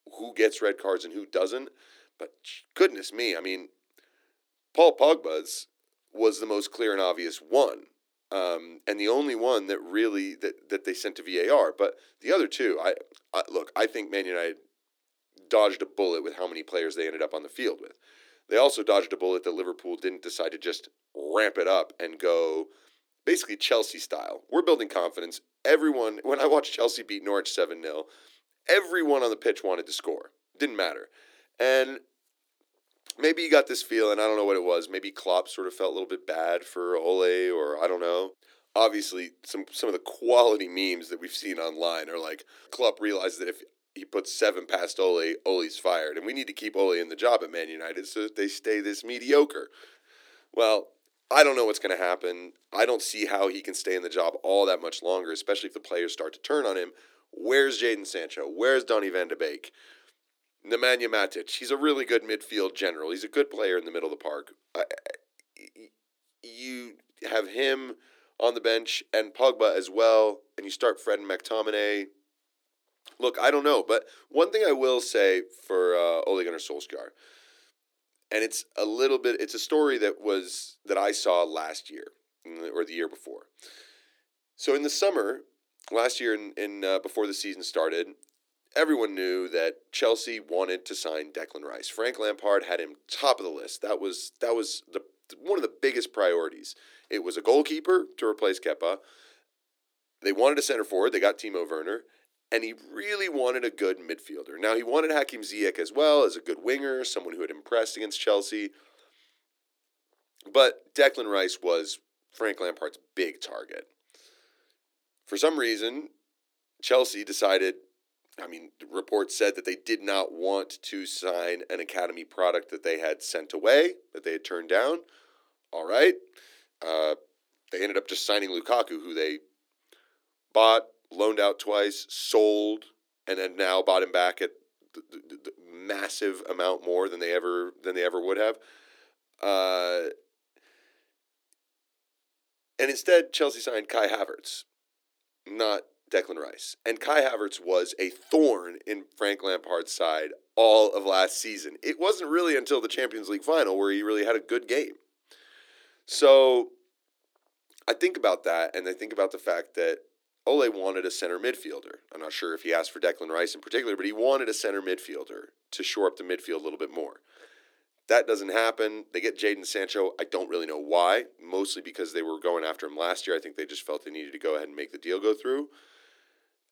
who gets red cards and who doesn't. But goodness me, I mean, Paul Pogba's was the most clear and obvious one, um, and the only one that really that that they sent to VAR. But the other two, I, I look, I think Man United dodged a bullet with how many players they ended up on the field with. They also dodged a bullet that Liverpool didn't decide to just ramp it up and go basically Chelsea style. We're building confidence. Everyone, when I watched Chelsea beat Norwich 7-0, everyone on the pitch wanted to score. Didn't matter. And maybe you got this feeling, I don't know what it was. Maybe Klopp sort of felt a little bit bad for Ole or I don't know. Obviously, some some of the quality memes that we've seen online are like Klopp realizes that if he puts seven past Ole. Ole's fired. And we need to keep Ole in the job at Man United so that they stay this mediocre. Well, I don't know what's going to happen. I don't see how he can stay in the job all that much longer, especially if the players start to turn on him. Where's Jaden Sancho? Where's Donny Van De Beek? Nemanja Matic, he's a really good midfield general. He's a good player in the middle of the park. You have him on the bench and Pogba as well, and you start Fred and McTominay. Look, I don't know, but one thing I will say for uh or Solskjar, and it's a little bit—it's a story that was that I saw last year or the year before. So in the summer last year, and in, in, uh, before the season started, everyone knew that Chelsea wanted to sign Declan Rice. Frank Lampard had him top of the list. That was that was the one of the biggest priorities. It was a goalkeeper to replace Keppa. They wanted a center forward. They got Timo Werner. And he really wanted a good midfielder. Now he wanted Hakim Ziyech as well as a good winger, someone who had impressed against Chelsea. But Declan Rice was Frank Lampard's big target. For some reason, Chelsea decided—I mean, reports said that they did not want to sign an academy product that they had sent away, that they had turned down. All right, uh, they ended up just signing Lukaku, who they bought. Loaned out twice, sold, and then now bought him back at the, the, the massive amount more than they ever than they ever would have. Uh, and instead, Chelsea signed Kai Havertz, not Declan Rice. And Kai Havertz was a thorn in Frank Lampard's side all of last season. It wasn't really until the Champions League final where he really had a good game. So, I think about that, and I think about the fact that. Ole wanted a center midfielder. I'm not sure if he asked for Declan Rice in particular, but he wanted a center midfielder to shore up the midfield a little bit more. That doesn't happen. They get Jaden Sancho. I don't really know why, mostly because they were going after him last year. I think they just felt they needed to go ahead and make the deal go through.